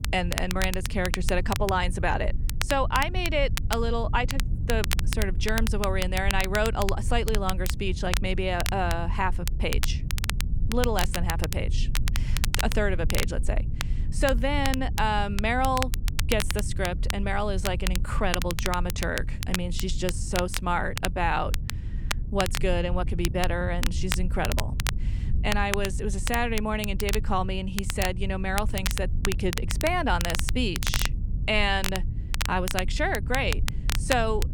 and and miranda's character said a couple lines about it so i made it a little i took the sort of germs of what were in there and i wrote a slightly longer speech like maybe a, a half a page a little less than half a page a third of a page, let's say. So then uh, Meryl gets the script, and Meryl is like an incredible dramaturg. I mean, she's just so smart about what's good and what could be better, and she's incredible. And I was, it was a Saturday morning, and David called me and he said, You know, Meryl thinks that we could expand on this speech. And I was like, Sure, great. So